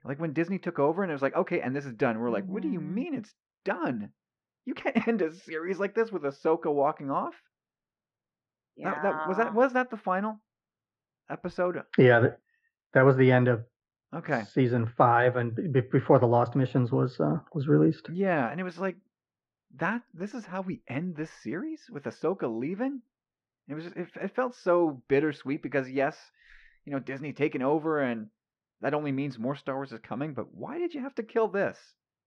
like when Disney took over, and it was like, okay, and this is done. We're like, mm-hmm. what do you mean it's done? You can't end a series like this with Ahsoka walking off. Yeah. That, that, was that was that the final episode? Yeah, that, that was the end of okay season five and b- before the lost missions was uh was released yeah and it was like that this is how we end this series with ahsoka leaving it was just, it, it felt so bittersweet because yes you know disney taking over and that only means more star wars is coming but why did you have to kill this